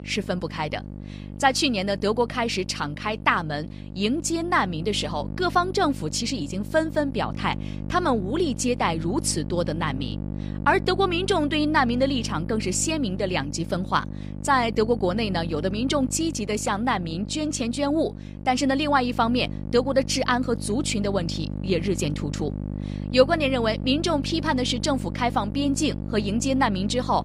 是分不开的。在去年的德国开始敞开大门迎接难民的时候，各方政府其实已经纷纷表态，他们无力接待如此多的难民。而德国民众对于难民的立场更是鲜明的两极分化。在德国国内呢，有的民众积极的向难民捐钱捐物，但是呢，另外一方面，德国的治安和族群的问题也日渐突出。有观点认为，民众批判的是政府开放边境和迎接难民之后